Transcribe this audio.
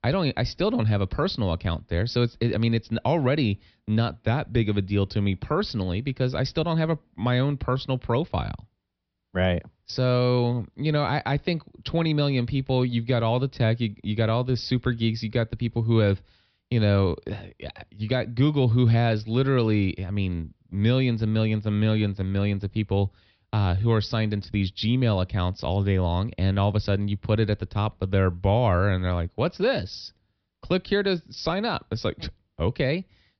I don't I still don't have a personal account there. So it's it, I mean, it's already not that big of a deal to me personally because I still don't have a, my own personal profile. Right. So, you know, I, I think 20 million people, you've got all the tech, you, you got all the super geeks, you got the people who have, you know, you got Google who has literally, I mean, millions and millions and millions and millions of people uh, who are signed into these Gmail accounts all day long. And all of a sudden you put it at the top of their bar and they're like, what's this? Click here to sign up. It's like, okay.